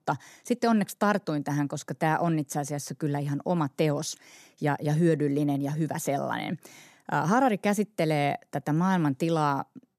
sitten onneksi tartuin tähän, koska tämä on itse asiassa kyllä ihan oma teos ja, ja, hyödyllinen ja hyvä sellainen. Harari käsittelee tätä maailman tilaa